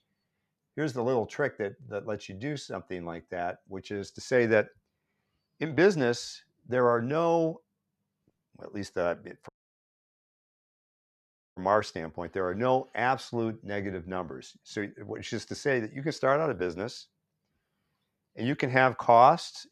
here's the little trick that that lets you do something like that which is to say that in business there are no at least from our standpoint there are no absolute negative numbers so which is just to say that you can start out a business and you can have costs